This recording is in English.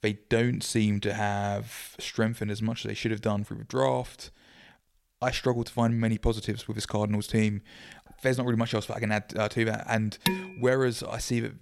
They don't seem to have strengthened as much as they should have done through the draft. I struggle to find many positives with this Cardinals team. There's not really much else that I can add to that. And whereas I see that